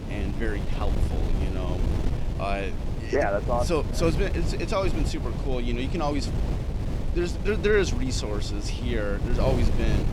and very helpful. You know, uh, yeah, that's awesome. So man. so it's been it's, it's always been super cool. You know, you can always. There's there, there is resources here. There's always been